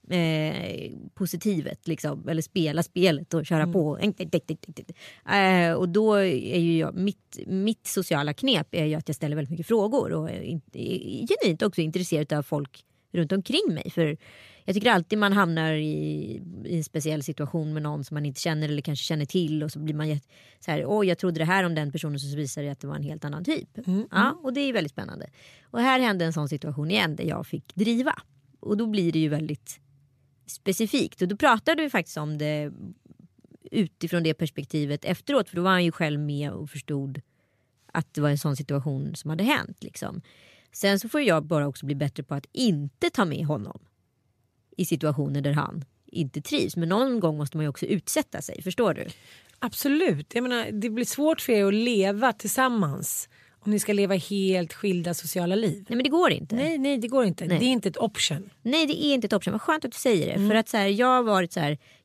Eh, positivet liksom, eller spela spelet och köra mm. på. Eh, eh, eh, eh, eh. Eh, och då är ju jag... Mitt, mitt sociala knep är ju att jag ställer väldigt mycket frågor. Och är, är, är, är genuint också är intresserad av folk runt omkring mig. För Jag tycker alltid man hamnar i, i en speciell situation med någon som man inte känner eller kanske känner till. Och så blir man gett, så här. oj oh, jag trodde det här om den personen så visar det att det var en helt annan typ. Mm, mm. Ja, och det är väldigt spännande. Och här hände en sån situation igen där jag fick driva. Och då blir det ju väldigt Specifikt. Och då pratade vi faktiskt om det utifrån det perspektivet efteråt för då var han ju själv med och förstod att det var en sån situation som hade hänt. Liksom. Sen så får jag bara också bli bättre på att inte ta med honom i situationer där han inte trivs. Men någon gång måste man ju också utsätta sig. förstår du? Absolut. Jag menar, det blir svårt för er att leva tillsammans. Om ni ska leva helt skilda sociala liv. Nej men det går inte. Nej nej det går inte. Nej. Det är inte ett option. Nej det är inte ett option. Vad skönt att du säger det. Mm. För att så här, jag har varit så här.